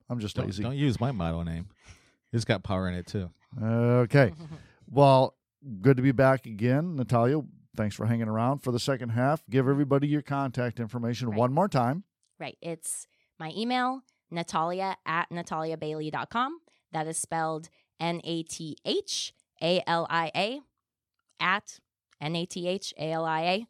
i'm just don't, lazy. don't use my model name it's got power in it too okay well good to be back again natalia thanks for hanging around for the second half give everybody your contact information right. one more time Right. It's my email, Natalia at NataliaBailey.com. That is spelled N-A-T-H-A-L-I-A at